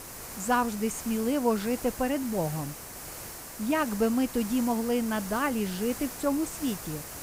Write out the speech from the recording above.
завжди сміливо жити перед Богом. Як би ми тоді могли надалі жити в цьому світі?